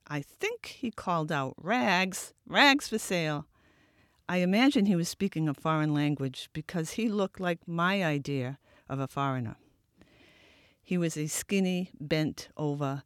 I think he called out, Rags, Rags for Sale i imagine he was speaking a foreign language because he looked like my idea of a foreigner he was a skinny bent over